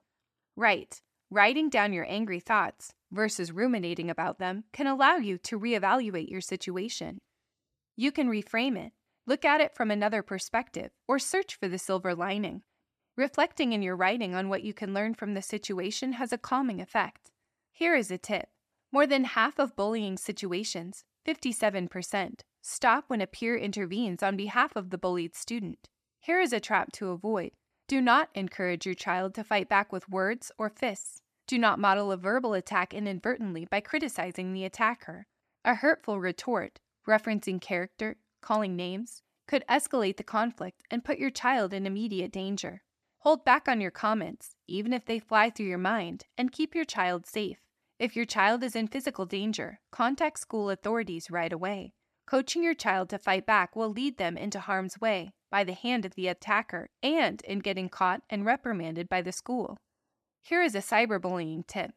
Write. Writing down your angry thoughts, versus ruminating about them, can allow you to reevaluate your situation. You can reframe it, look at it from another perspective, or search for the silver lining. Reflecting in your writing on what you can learn from the situation has a calming effect. Here is a tip More than half of bullying situations, 57%, stop when a peer intervenes on behalf of the bullied student. Here is a trap to avoid do not encourage your child to fight back with words or fists. Do not model a verbal attack inadvertently by criticizing the attacker. A hurtful retort, referencing character, calling names, could escalate the conflict and put your child in immediate danger. Hold back on your comments, even if they fly through your mind, and keep your child safe. If your child is in physical danger, contact school authorities right away. Coaching your child to fight back will lead them into harm's way by the hand of the attacker and in getting caught and reprimanded by the school. Here is a cyberbullying tip.